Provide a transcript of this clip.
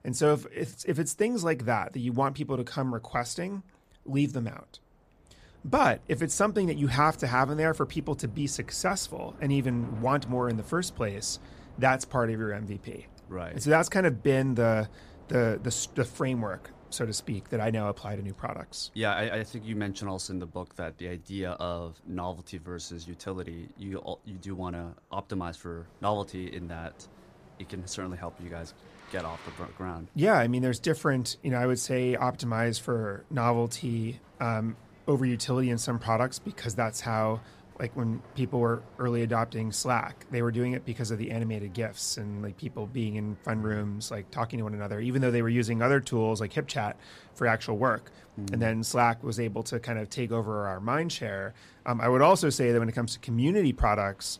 And so if, if, if it's things like that that you want people to come requesting, leave them out. But if it's something that you have to have in there for people to be successful and even want more in the first place, that's part of your MVP, right? And so that's kind of been the the, the the framework, so to speak, that I now apply to new products. Yeah, I, I think you mentioned also in the book that the idea of novelty versus utility—you you do want to optimize for novelty in that it can certainly help you guys get off the ground. Yeah, I mean, there's different. You know, I would say optimize for novelty. Um, over-utility in some products because that's how, like when people were early adopting Slack, they were doing it because of the animated GIFs and like people being in fun rooms, like talking to one another, even though they were using other tools like HipChat for actual work. Mm-hmm. And then Slack was able to kind of take over our mindshare. Um, I would also say that when it comes to community products,